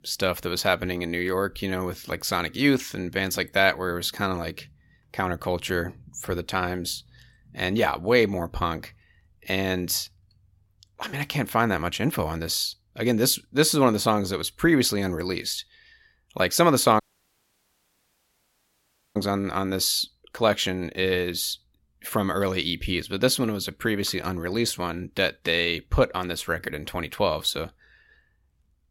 stuff that was happening in New York, you know, with like Sonic Youth and bands like that, where it was kind of like counterculture for the times. And yeah, way more punk. And I mean, I can't find that much info on this. Again, this this is one of the songs that was previously unreleased. Like some of the songs on, on this collection is. From early EPs, but this one was a previously unreleased one that they put on this record in 2012. So